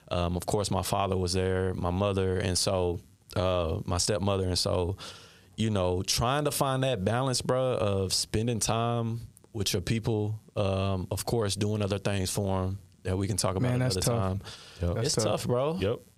Um, of course, my father was there, my mother, and so uh, my stepmother. And so, you know, trying to find that balance, bro, of spending time with your people. Um, of course, doing other things for them that we can talk Man, about another tough. time. Yep. It's tough. tough, bro. Yep.